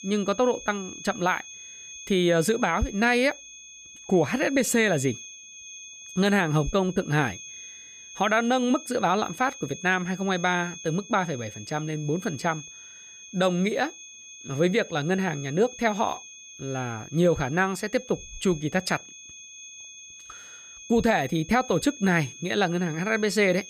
nhưng có tốc độ tăng chậm lại thì dự báo hiện nay á của HSBC là gì Ngân hàng Hồng Kông Thượng Hải họ đã nâng mức dự báo lạm phát của Việt Nam 2023 từ mức 3,7% lên 4% Đồng nghĩa với việc là ngân hàng nhà nước theo họ là nhiều khả năng sẽ tiếp tục chu kỳ thắt chặt. Cụ thể thì theo tổ chức này, nghĩa là ngân hàng HSBC đấy,